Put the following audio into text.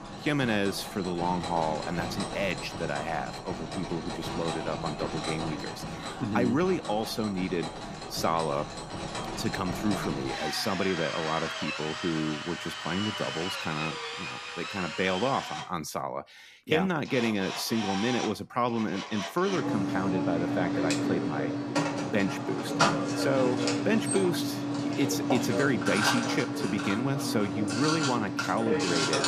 Jimenez for the long haul and that's an edge that I have over people who just loaded up on double game weekers. Mm-hmm. I really also needed Sala to come through for me as somebody that a lot of people who were just playing the doubles kind of you know they kind of bailed off on on sala, him yeah. not getting a single minute was a problem and, and further compounded by the fact that I played my bench boost so bench boost it's it 's a very dicey chip to begin with, so you really want to calibrate it